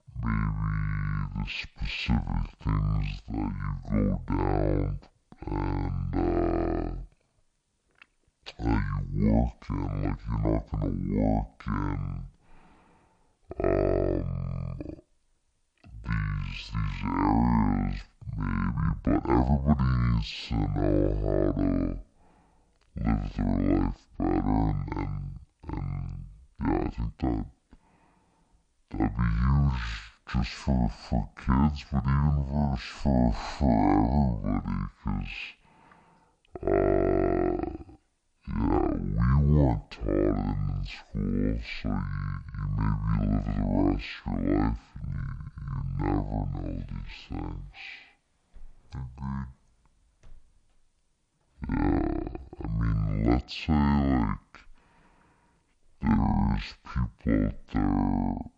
maybe the specific things that you go down and uh that you work in like you're not going to work in um these these areas maybe but everybody needs to know how to live their life better and and, and yeah i think that that'd be huge just for for kids but even for for everybody because uh yeah we weren't taught it in school so you you maybe live the rest of your life and you, you never know these things agreed yeah i mean let's say like there's people out there